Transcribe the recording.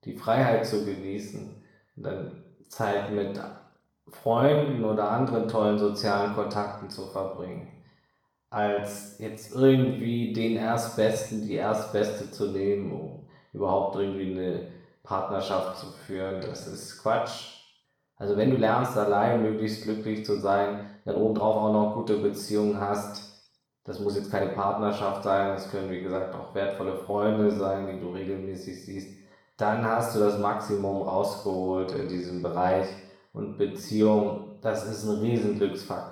die freiheit zu genießen dann Zeit mit Freunden oder anderen tollen sozialen Kontakten zu verbringen. Als jetzt irgendwie den Erstbesten, die Erstbeste zu nehmen, um überhaupt irgendwie eine Partnerschaft zu führen, das ist Quatsch. Also wenn du lernst, allein möglichst glücklich zu sein, dann obendrauf auch noch gute Beziehungen hast, das muss jetzt keine Partnerschaft sein, das können wie gesagt auch wertvolle Freunde sein, die du regelmäßig siehst dann hast du das Maximum rausgeholt in diesem Bereich und Beziehung, das ist ein